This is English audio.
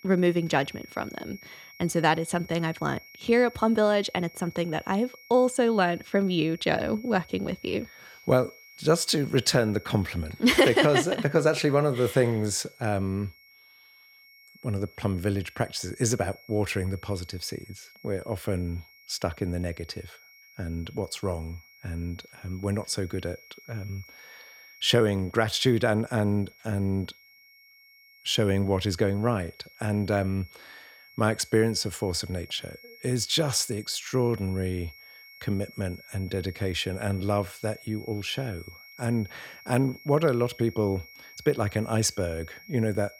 removing judgment from them and so that is something i've learned here at plum village and it's something that i've also learned from you joe working with you well just to return the compliment because because actually one of the things um one of the Plum Village practices is about watering the positive seeds. We're often stuck in the negative, and what's wrong, and um, we're not so good at um, showing gratitude and, and and showing what is going right. And um, my experience of force of nature is just the extraordinary commitment and dedication and love that you all show. And and what are a lot of people—it's a bit like an iceberg, you know—that